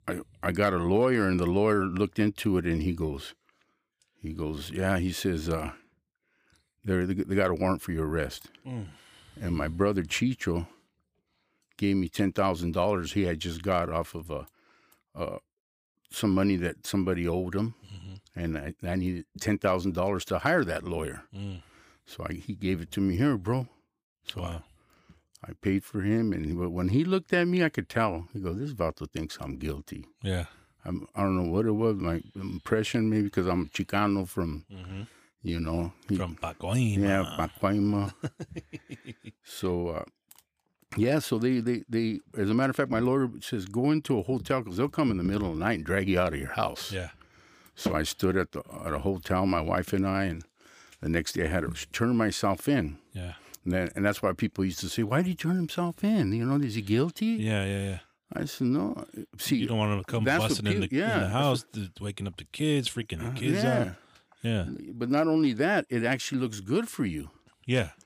I I got a lawyer, and the lawyer looked into it, and he goes, he goes, yeah, he says, uh, "They they got a warrant for your arrest." Mm. And my brother Chicho gave me ten thousand dollars he had just got off of uh a, a, some money that somebody owed him, mm-hmm. and I, I needed ten thousand dollars to hire that lawyer. Mm. So I, he gave it to me here, bro. So wow. I paid for him. And he, when he looked at me, I could tell. He goes, This is about to think so I'm guilty. Yeah. I i don't know what it was, like impression, maybe because I'm a Chicano from, mm-hmm. you know, he, from Pacoima. Yeah, Pacoima. so, uh, yeah. So they, they, they, as a matter of fact, my lawyer says, Go into a hotel because they'll come in the middle of the night and drag you out of your house. Yeah. So I stood at, the, at a hotel, my wife and I, and the next day, I had to turn myself in. Yeah, and, that, and that's why people used to say, "Why did he turn himself in? You know, is he guilty?" Yeah, yeah, yeah. I said, "No, see, you don't want him to come busting yeah. in the house, a, the, waking up the kids, freaking the kids uh, yeah. out." Yeah, But not only that, it actually looks good for you. Yeah,